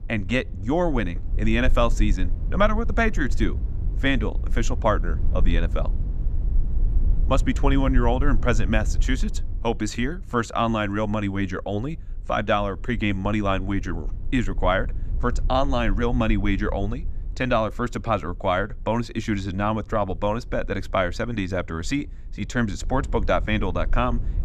and get your winning in the NFL season. No matter what the Patriots do, FanDuel, official partner of the NFL. Must be 21-year-older in present Massachusetts. Hope is here. First online real money wager only. $5 pregame money line wager is required. First online real money wager only. $10 first deposit required. Bonus issued as is a non-withdrawable bonus bet that expires seven days after receipt. See terms at sportsbook.fanduel.com,